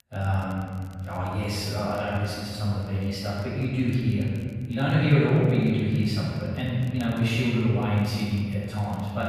oh, yes, i don't listen to some of the media stuff but you do hear you don't hear it all but you do hear some of it and you know we're shielded away in sydney at times but